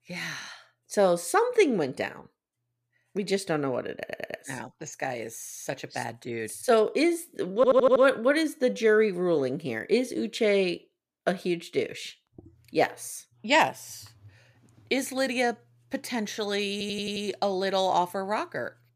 Yeah, so something went down. We just don't know what it is. Now this guy is such a bad dude. So is what? What is the jury ruling here? Is Uche a huge douche? Yes. Yes. Is Lydia potentially a little off her rocker?